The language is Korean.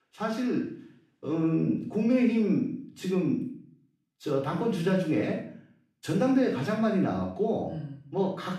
사실, 음, 국민의힘 지금 저, 당권 주자 중에 전당대에 가장 많이 나왔고, 음. 뭐,